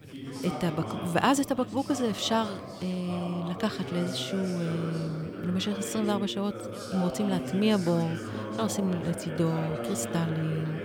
עבודה. כן. כן. ואת הבקבוק הזה אפשר לקחת לאיזשהו, למשך 24 שעות, אם רוצים להטמיע בו, אפשר לשים לצידו קריסטלים,